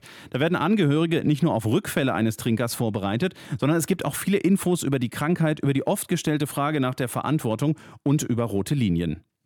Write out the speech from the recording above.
Da werden Angehörige nicht nur auf Rückfälle eines Trinkers vorbereitet, sondern es gibt auch viele Infos über die Krankheit, über die oft gestellte Frage nach der Verantwortung und über rote Linien.